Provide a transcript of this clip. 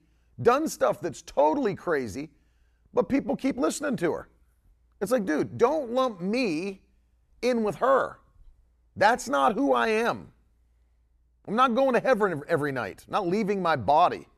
done stuff that's totally crazy, but people keep listening to her. It's like, dude, don't lump me in with her. That's not who I am. I'm not going to heaven every night, I'm not leaving my body